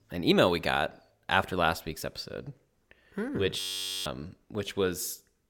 an email we got after last week's episode, hmm. which um, which was